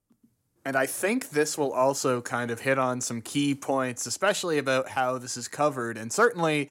And I think this will also kind of hit on some key points, especially about how this is covered, and certainly